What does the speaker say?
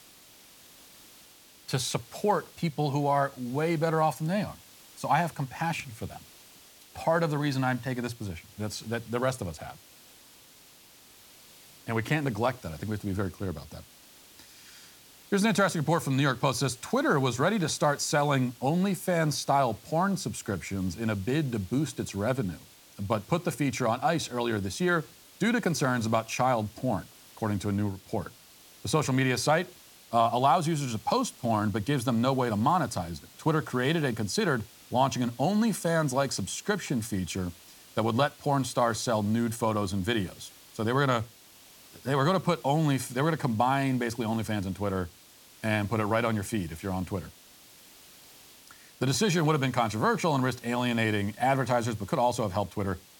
to support people who are way better off than they are so i have compassion for them it's part of the reason i'm taking this position that's that the rest of us have and we can't neglect that i think we have to be very clear about that Here's an interesting report from the New York Post. It says Twitter was ready to start selling OnlyFans-style porn subscriptions in a bid to boost its revenue, but put the feature on ice earlier this year due to concerns about child porn, according to a new report. The social media site uh, allows users to post porn, but gives them no way to monetize it. Twitter created and considered launching an OnlyFans-like subscription feature that would let porn stars sell nude photos and videos. So they were gonna, they were gonna put only they were gonna combine basically OnlyFans and Twitter and put it right on your feed if you're on twitter the decision would have been controversial and risked alienating advertisers but could also have helped twitter